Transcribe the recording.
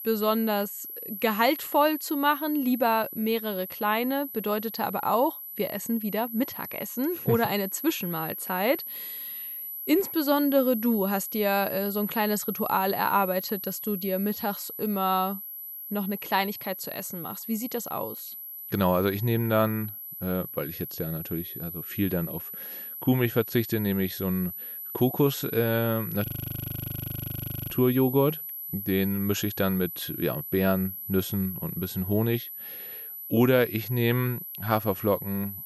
besonders gehaltvoll zu machen, lieber mehrere kleine bedeutete aber auch, wir essen wieder Mittagessen oder eine Zwischenmahlzeit. Insbesondere du hast dir äh, so ein kleines Ritual erarbeitet, dass du dir mittags immer noch eine Kleinigkeit zu essen machst. Wie sieht das aus? Genau, also ich nehme dann, äh, weil ich jetzt ja natürlich also viel dann auf Kuhmilch verzichte, nehme ich so einen Kokos äh, Naturjoghurt den mische ich dann mit ja Beeren Nüssen und ein bisschen Honig oder ich nehme Haferflocken